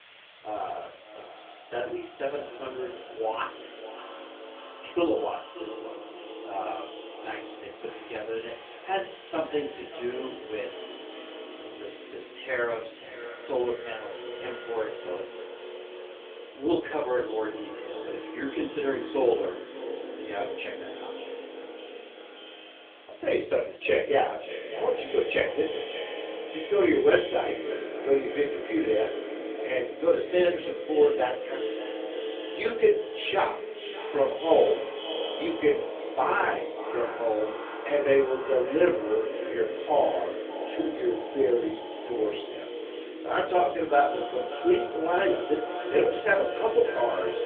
uh, a 7700 watt kilowatt system uh, package that they've put together and it has something to do with you know this this tariffs and the solar panels and the imports so it's we'll cover it in more detail but if you're considering solar, yeah I would check that out. I'll tell you something to check out. I want you to go check this out. Just go to your website, go to your big computer there and go to sandersonford.com you can shop from home you can buy from home and they will deliver your car to your very doorstep now i'm talking about the complete lineup this they don't just have a couple cars